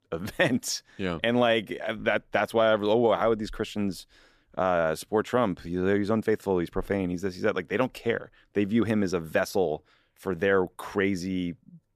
event. Yeah, and like that. That's why. I, oh, well, how would these Christians? Uh, support Trump. He's unfaithful. He's profane. He's this. He's that. Like, they don't care. They view him as a vessel for their crazy